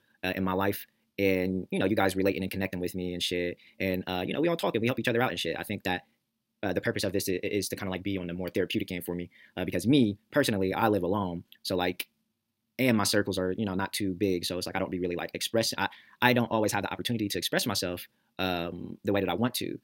uh, in my life, and you know, you guys relating and connecting with me and shit. And uh, you know, we all talk and we help each other out and shit. I think that. Uh, the purpose of this is to kind of like be on the more therapeutic end for me, uh, because me personally, I live alone, so like, and my circles are you know not too big, so it's like I don't be really like expressing I I don't always have the opportunity to express myself um, the way that I want to. Uh,